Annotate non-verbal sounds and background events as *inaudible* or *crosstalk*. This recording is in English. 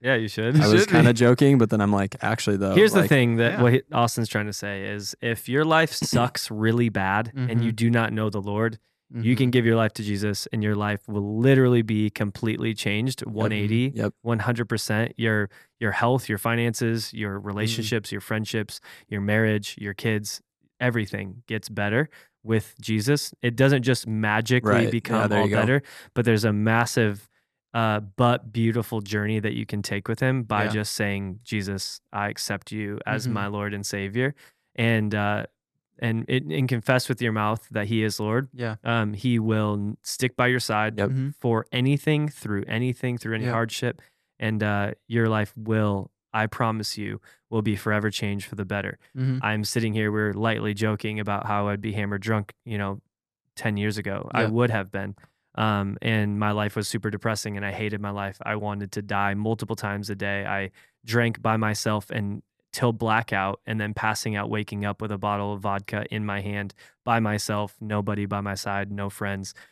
Yeah, you should. I was kind of joking, but then I'm like, actually though. Here's like, the thing that yeah. what Austin's trying to say is if your life sucks *clears throat* really bad mm-hmm. and you do not know the Lord, mm-hmm. you can give your life to Jesus and your life will literally be completely changed 180, yep. Yep. 100%. Your your health, your finances, your relationships, mm-hmm. your friendships, your marriage, your kids, everything gets better with Jesus. It doesn't just magically right. become yeah, all better, but there's a massive uh, but beautiful journey that you can take with him by yeah. just saying, Jesus, I accept you as mm-hmm. my Lord and Savior and uh, and and confess with your mouth that he is Lord. yeah um, he will stick by your side yep. for anything, through anything, through any yep. hardship and uh, your life will, I promise you, will be forever changed for the better. Mm-hmm. I'm sitting here we're lightly joking about how I'd be hammered drunk, you know ten years ago. Yep. I would have been. Um, and my life was super depressing and I hated my life. I wanted to die multiple times a day. I drank by myself and till blackout and then passing out waking up with a bottle of vodka in my hand by myself, nobody by my side, no friends,